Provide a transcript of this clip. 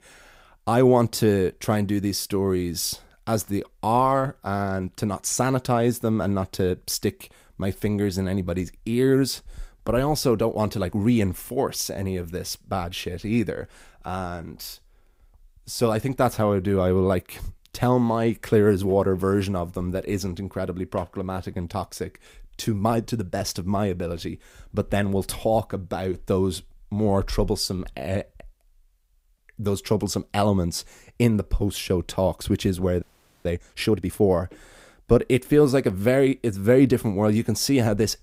I want to try and do these stories as they are and to not sanitize them and not to stick my fingers in anybody's ears. But I also don't want to like reinforce any of this bad shit either. And so I think that's how I do. I will like tell my clear as water version of them that isn't incredibly problematic and toxic. To my, to the best of my ability, but then we'll talk about those more troublesome, uh, those troublesome elements in the post-show talks, which is where they should be for. But it feels like a very, it's a very different world. You can see how this